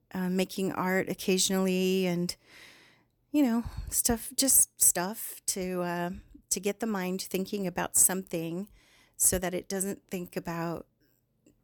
making art occasionally and you know, stuff—just stuff—to uh, to get the mind thinking about something, so that it doesn't think about